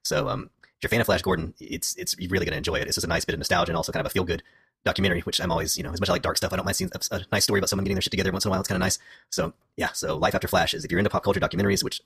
So, um, if you're a fan of Flash Gordon, it's it's you're really going to enjoy it. It's just a nice bit of nostalgia and also kind of a feel good documentary, which I'm always you know as much as I like dark stuff, I don't mind seeing a, a nice story about someone getting their shit together once in a while. It's kind of nice. So yeah, so Life After Flash is if you're into pop culture documentaries, which